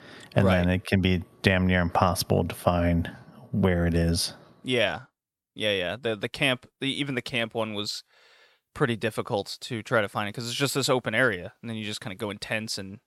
right. then it can be damn near impossible to find where it is. Yeah, yeah, yeah. the The camp, the, even the camp one, was pretty difficult to try to find it because it's just this open area, and then you just kind of go in tents and